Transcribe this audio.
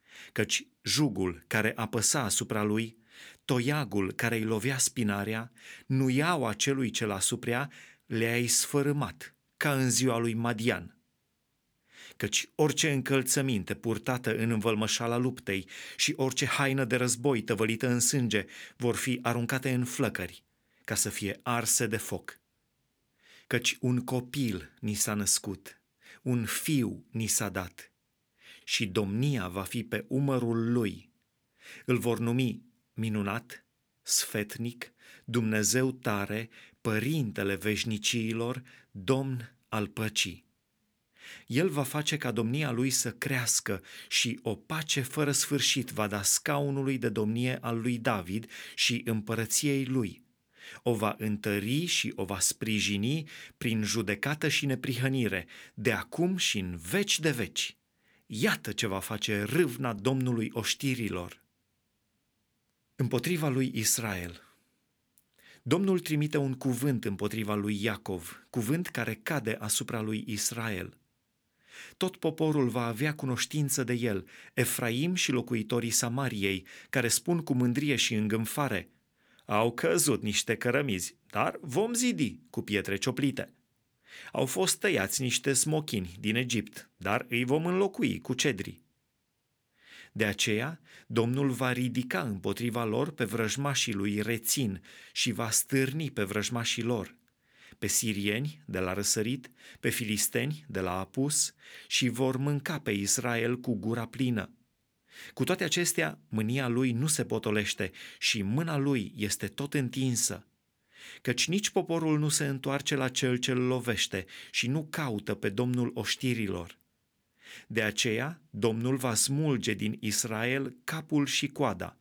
Căci jugul care apăsa asupra lui, toiagul care îi lovea spinarea, nu iau acelui ce l le-ai sfărâmat, ca în ziua lui Madian căci orice încălțăminte purtată în învălmășala luptei și orice haină de război tăvălită în sânge vor fi aruncate în flăcări, ca să fie arse de foc. Căci un copil ni s-a născut, un fiu ni s-a dat și domnia va fi pe umărul lui. Îl vor numi minunat, sfetnic, Dumnezeu tare, Părintele veșnicilor, Domn al păcii. El va face ca domnia lui să crească și o pace fără sfârșit va da scaunului de domnie al lui David și împărăției lui. O va întări și o va sprijini prin judecată și neprihănire, de acum și în veci de veci. Iată ce va face râvna Domnului oștirilor. Împotriva lui Israel Domnul trimite un cuvânt împotriva lui Iacov, cuvânt care cade asupra lui Israel tot poporul va avea cunoștință de el, Efraim și locuitorii Samariei, care spun cu mândrie și îngânfare. Au căzut niște cărămizi, dar vom zidi cu pietre cioplite. Au fost tăiați niște smochini din Egipt, dar îi vom înlocui cu cedri. De aceea, Domnul va ridica împotriva lor pe vrăjmașii lui Rețin și va stârni pe vrăjmașii lor, pe sirieni de la răsărit, pe filisteni de la apus și vor mânca pe Israel cu gura plină. Cu toate acestea, mânia lui nu se potolește și mâna lui este tot întinsă, căci nici poporul nu se întoarce la cel ce îl lovește și nu caută pe domnul oștirilor. De aceea, domnul va smulge din Israel capul și coada,